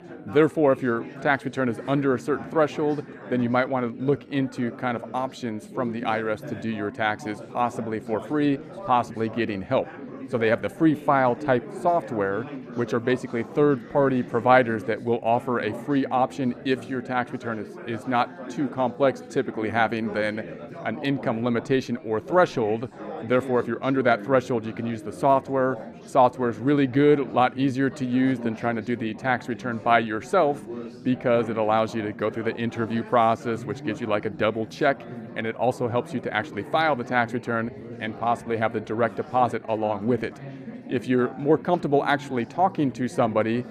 therefore if your tax return is under a certain threshold then you might want to look into kind of options from the irs to do your taxes possibly for free possibly getting help so they have the free file type software which are basically third party providers that will offer a free option if your tax return is is not too complex typically having then an income limitation or threshold. Therefore, if you're under that threshold, you can use the software. Software is really good, a lot easier to use than trying to do the tax return by yourself because it allows you to go through the interview process, which gives you like a double check. And it also helps you to actually file the tax return and possibly have the direct deposit along with it. If you're more comfortable actually talking to somebody